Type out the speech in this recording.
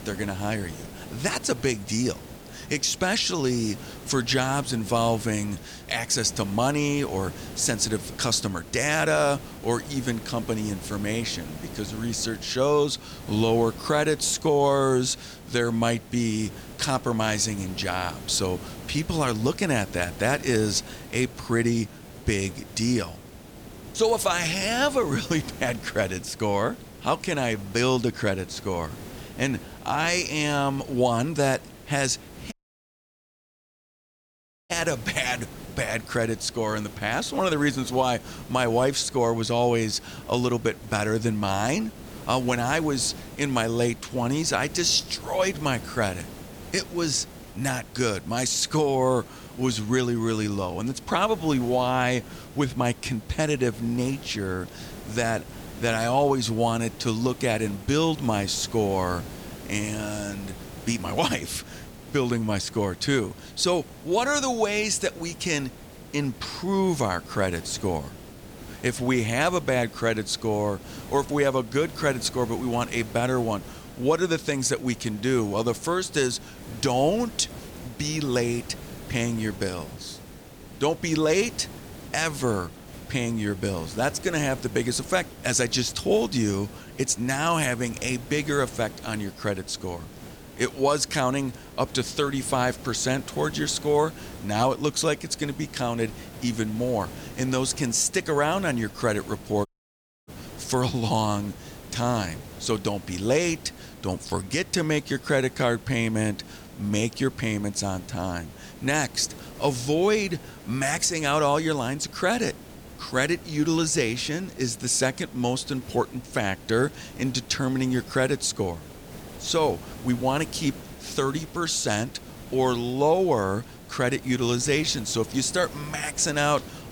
they're going to hire you. That's a big deal. Especially for jobs involving access to money or sensitive customer data or even company information, because research shows lower credit scores, there might be compromising in jobs. So people are looking at that. That is a pretty big deal. So if I have a really bad credit score, how can I build a credit score? And I am one that. Has had a bad bad credit score in the past, one of the reasons why my wife 's score was always a little bit better than mine uh, when I was in my late twenties, I destroyed my credit. It was not good. my score was really, really low, and that 's probably why, with my competitive nature that that I always wanted to look at and build my score and beat my wife. Building my score too. So, what are the ways that we can improve our credit score? If we have a bad credit score or if we have a good credit score but we want a better one, what are the things that we can do? Well, the first is don't be late paying your bills. Don't be late ever paying your bills. That's going to have the biggest effect. As I just told you, it's now having a bigger effect on your credit score. It was counting up to 35% towards your score. Now it looks like it's going to be counted even more. And those can stick around on your credit report for a long time. So don't be late. Don't forget to make your credit card payment. Make your payments on time. Next, avoid maxing out all your lines of credit. Credit utilization is the second most important factor in determining your credit score. So, we want to keep 30% or lower credit utilization. So, if you start maxing out